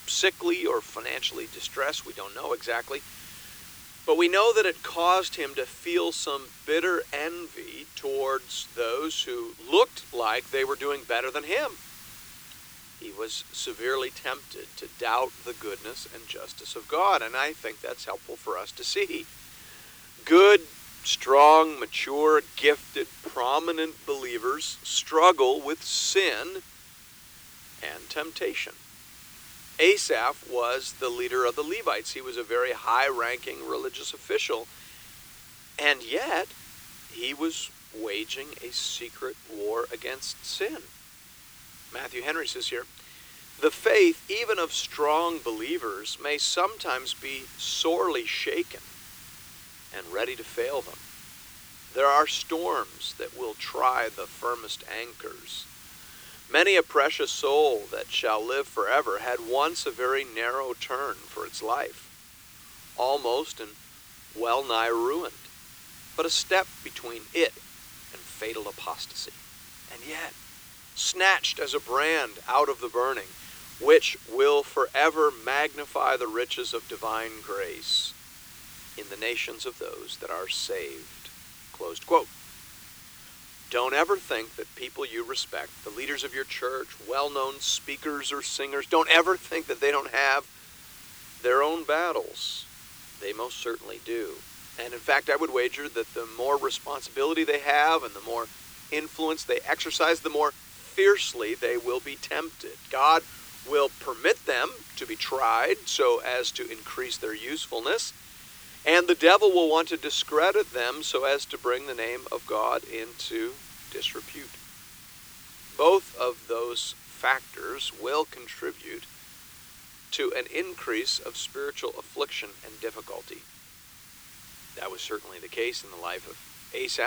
sickly or financially distressed. We don't know exactly. But we know that it caused him to feel some bitter envy towards those who looked like they were doing better than him. He was severely tempted to doubt the goodness and justice of God, and I think that's helpful for us to see. Good, strong, mature, gifted, prominent believers struggle with sin and temptation. Asaph was the leader of the Levites. He was a very high ranking religious official. And yet, he was waging a secret war against sin. Matthew Henry says here The faith, even of strong believers, may sometimes be sorely shaken and ready to fail them. There are storms that will try the firmest anchors. Many a precious soul that shall live forever had once a very narrow turn for its life, almost and well-nigh ruined, but a step between it and fatal apostasy, and yet snatched as a brand out of the burning, which will forever magnify the riches of divine grace in the nations of those that are saved. Closed quote. Don't ever think that people you respect, the leaders of your church, well known speakers or singers, don't ever think that they don't have their own battles. They most certainly do. And in fact, I would wager that the more responsibility they have and the more influence they exercise, the more fiercely they will be tempted. God will permit them to be tried so as to increase their usefulness. And the devil will want to discredit them so as to bring the name of God into disrepute. Both of those factors will contribute to an increase of spiritual affliction and difficulty. That was certainly the case in the life of